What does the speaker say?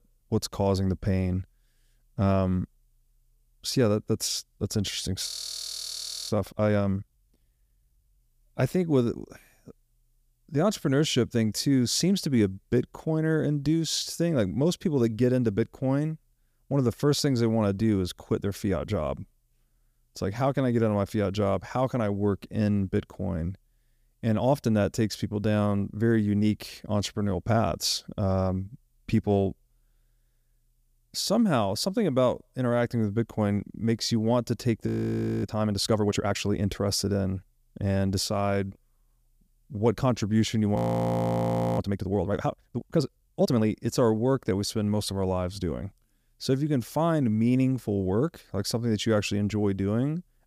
what's causing the pain. Um, so yeah that, that's that's interesting stuff. I, um, I think with the entrepreneurship thing too seems to be a Bitcoiner induced thing. like most people that get into Bitcoin, one of the first things they want to do is quit their fiat job. It's like, how can I get out of my fiat job? How can I work in Bitcoin? And often that takes people down very unique entrepreneurial paths. Um, people somehow, something about interacting with Bitcoin makes you want to take the time and discover what you're actually interested in and decide what contribution you want to make to the world, right? How, the, because ultimately, it's our work that we spend most of our lives doing. So if you can find meaningful work like something that you actually enjoy doing